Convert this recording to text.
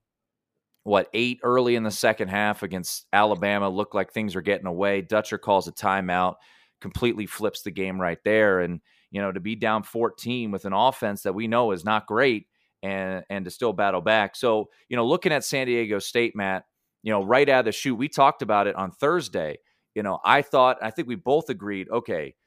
what eight early in the second half against Alabama looked like things are getting away? Dutcher calls a timeout, completely flips the game right there, and you know to be down fourteen with an offense that we know is not great and and to still battle back, so you know looking at San Diego State Matt, you know right out of the shoe, we talked about it on Thursday. you know i thought I think we both agreed, okay,